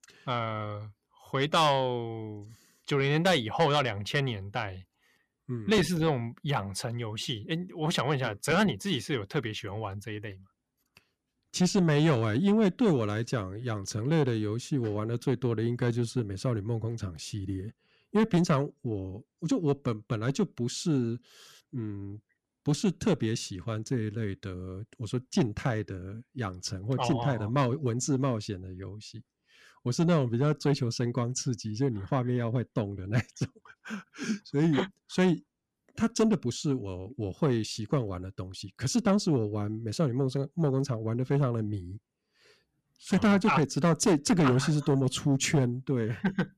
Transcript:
呃。回到九零年代以后到两千年代，嗯，类似这种养成游戏，哎、嗯，我想问一下，哲安，你自己是有特别喜欢玩这一类吗？其实没有诶、欸，因为对我来讲，养成类的游戏我玩的最多的应该就是《美少女梦工厂》系列，因为平常我我就我本本来就不是，嗯，不是特别喜欢这一类的，我说静态的养成或静态的冒哦哦哦文字冒险的游戏。我是那种比较追求声光刺激，就你画面要会动的那种，所以所以它真的不是我我会习惯玩的东西。可是当时我玩《美少女梦生梦工厂》玩的非常的迷，所以大家就可以知道这、嗯啊、这个游戏是多么出圈，啊啊、对